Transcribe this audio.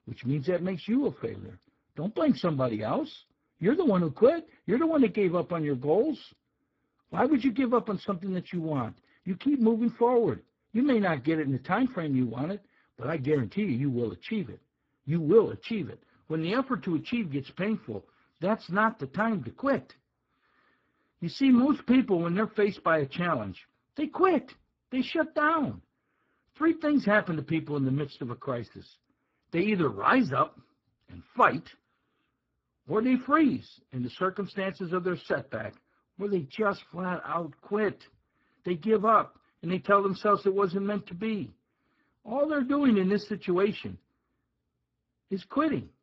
Which means that makes you a failure. Don't blame somebody else. You're the one who quit. You're the one that gave up on your goals. Why would you give up on something that you want? You keep moving forward. You may not get it in the time frame you want it, but I guarantee you you will achieve it. You will achieve it. When the effort to achieve gets painful, that's not the time to quit. You see, most people, when they're faced by a challenge, they quit. They shut down. Three things happen to people in the midst of a crisis they either rise up and fight, or they freeze in the circumstances of their setback, or they just flat out quit. They give up and they tell themselves it wasn't meant to be. All they're doing in this situation is quitting